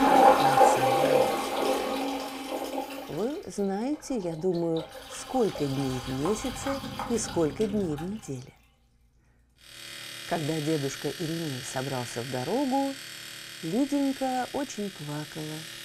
на целый месяц. Вы знаете, я думаю, сколько дней в месяце и сколько дней в неделе. Когда дедушка Ириней собрался в дорогу, Лиденька очень плакала